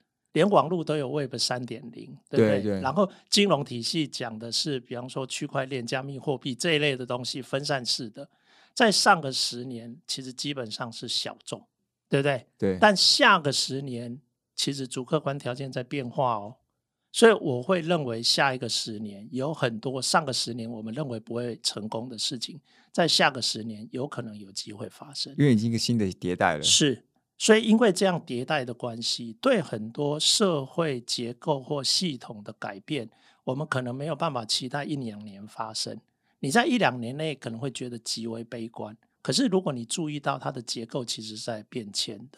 ，连网络都有 Web 三点零，对不对？然后金融体系讲的是，比方说区块链、加密货币这一类的东西，分散式的，在上个十年其实基本上是小众，对不对？对。但下个十年，其实主客观条件在变化哦。所以我会认为，下一个十年有很多上个十年我们认为不会成功的事情，在下个十年有可能有机会发生，因为已经一个新的迭代了。是，所以因为这样迭代的关系，对很多社会结构或系统的改变，我们可能没有办法期待一两年发生。你在一两年内可能会觉得极为悲观，可是如果你注意到它的结构其实是在变迁